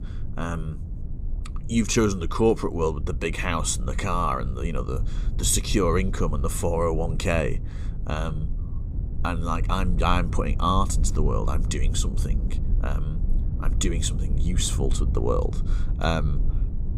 Um, you've chosen the corporate world with the big house and the car and the you know the, the secure income and the 401k um, and like i'm i'm putting art into the world i'm doing something um, i'm doing something useful to the world um,